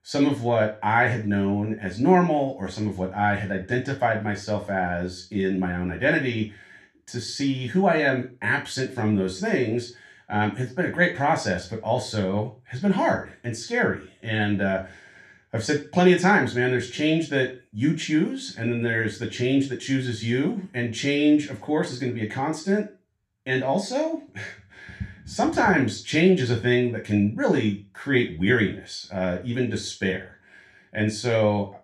some of what I had known as normal, or some of what I had identified myself as in my own identity, to see who I am absent from those things, um, has been a great process, but also has been hard and scary, and. Uh, I've said plenty of times, man, there's change that you choose, and then there's the change that chooses you. And change, of course, is gonna be a constant. And also, sometimes change is a thing that can really create weariness, uh, even despair. And so,